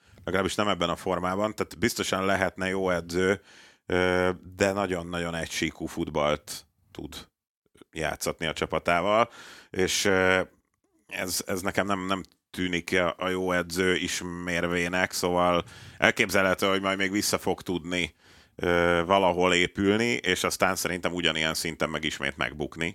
legalábbis nem ebben a formában, tehát biztosan lehetne jó edző, ö, de nagyon-nagyon egy sikú futbalt tud játszatni a csapatával, és ö, ez, ez, nekem nem, nem tűnik a, a jó edző ismérvének, szóval elképzelhető, hogy majd még vissza fog tudni valahol épülni, és aztán szerintem ugyanilyen szinten meg ismét megbukni.